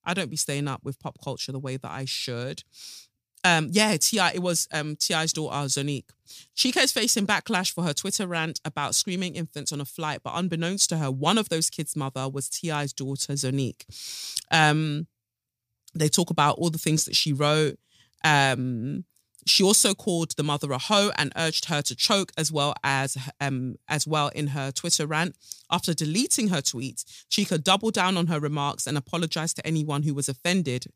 I don't be staying up with pop culture the way that I should. Um yeah, TI, it was um TI's daughter, Zonique. Chica is facing backlash for her Twitter rant about screaming infants on a flight, but unbeknownst to her, one of those kids' mother was T.I.'s daughter, Zonique. Um, they talk about all the things that she wrote. Um she also called the mother a hoe and urged her to choke, as well as um, as well in her Twitter rant. After deleting her tweets, she could double down on her remarks and apologize to anyone who was offended.